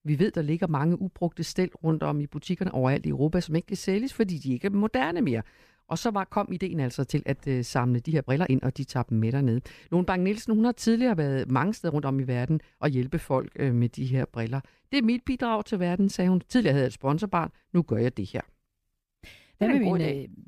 Vi ved, der ligger mange ubrugte stel rundt om i butikkerne overalt i Europa, som ikke kan sælges, fordi de ikke er moderne mere. Og så var kom ideen altså til at uh, samle de her briller ind, og de tager dem med dernede. Nogen Bang Nielsen, hun har tidligere været mange steder rundt om i verden og hjælpe folk uh, med de her briller. Det er mit bidrag til verden, sagde hun. Tidligere havde jeg et sponsorbarn. Nu gør jeg det her.